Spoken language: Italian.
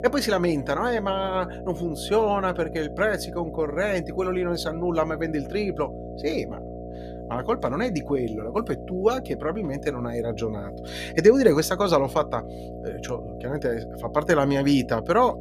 E poi si lamentano, eh ma non funziona perché il prezzo i concorrenti, quello lì non ne sa nulla, ma vende il triplo. Sì, ma... Ma la colpa non è di quello, la colpa è tua che probabilmente non hai ragionato. E devo dire che questa cosa l'ho fatta, cioè, chiaramente fa parte della mia vita, però